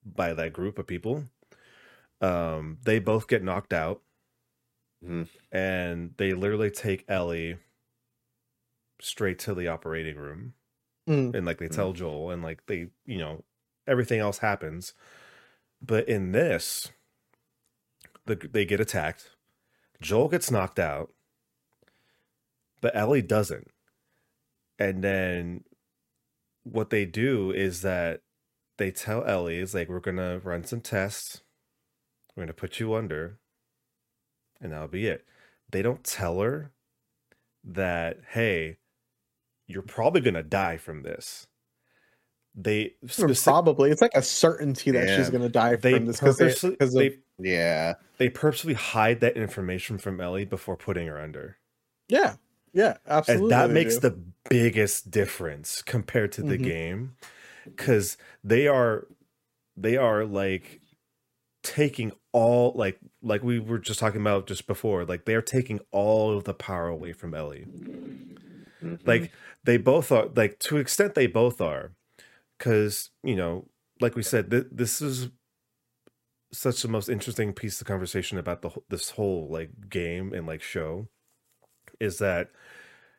by that group of people, um, they both get knocked out mm. and they literally take Ellie straight to the operating room. Mm. And like they tell Joel, and like they, you know, everything else happens. But in this, the, they get attacked. Joel gets knocked out, but Ellie doesn't. And then, what they do is that they tell Ellie's like, "We're gonna run some tests. We're gonna put you under, and that'll be it." They don't tell her that, "Hey, you're probably gonna die from this." They it's probably it's like a certainty that yeah. she's gonna die from they this because they yeah they purposely hide that information from Ellie before putting her under. Yeah. Yeah, absolutely. And that they makes do. the biggest difference compared to the mm-hmm. game cuz they are they are like taking all like like we were just talking about just before. Like they're taking all of the power away from Ellie. Mm-hmm. Like they both are like to an extent they both are cuz you know, like we yeah. said th- this is such the most interesting piece of conversation about the this whole like game and like show is that